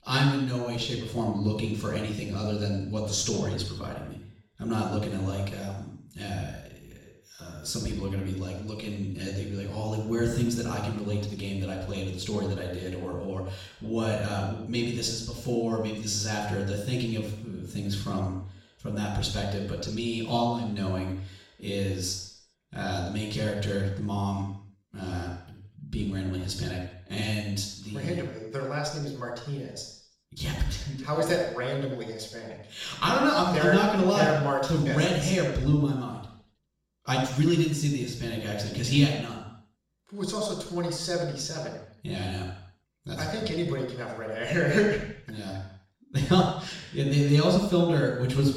I'm in no way, shape, or form looking for anything other than what the story is providing me. I'm not looking at like um, uh, uh, some people are going to be like looking. they be like, "Oh, like where are things that I can relate to the game that I played or the story that I did, or or what uh, w- maybe this is before, maybe this is after." The thinking of things from from that perspective, but to me, all I'm knowing is uh, the main character, the mom uh, being randomly Hispanic and the... For randomly, their last name is Martinez. Yep yeah, how is that randomly Hispanic? I don't know. I'm, I'm not gonna lie. The red hair blew my mind. I really didn't see the Hispanic accent because he had none. it's also 2077. Yeah, I know. That's I fair. think anybody can have red hair. yeah. yeah they, they also filmed her, which was